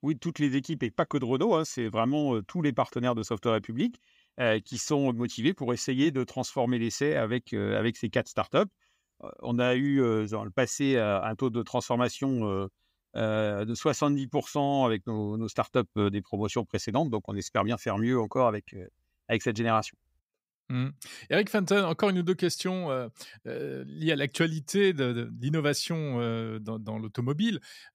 oui, toutes les équipes et pas que de Renault, hein, c'est vraiment tous les partenaires de Software Public qui sont motivés pour essayer de transformer l'essai avec, avec ces quatre startups. On a eu, dans le passé, un taux de transformation de 70% avec nos, nos startups des promotions précédentes. Donc, on espère bien faire mieux encore avec, avec cette génération. Mmh. Eric Fenton, encore une ou deux questions euh, euh, liées à l'actualité de, de, de l'innovation euh, dans, dans l'automobile.